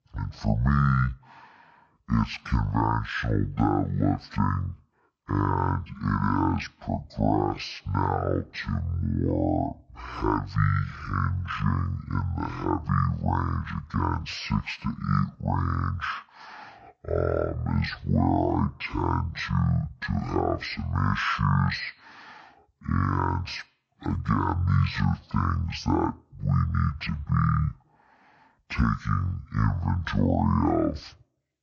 and for me it's conventional deadlifting and it has progressed now to more heavy hinging in the heavy range again six to eight range um, is where i tend to to have some issues and again these are things that we need to be taking inventory of